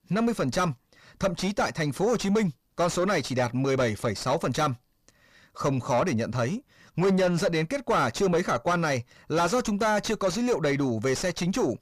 50%, thậm chí tại thành phố Hồ Chí Minh, con số này chỉ đạt 17,6%. Không khó để nhận thấy, nguyên nhân dẫn đến kết quả chưa mấy khả quan này là do chúng ta chưa có dữ liệu đầy đủ về xe chính chủ.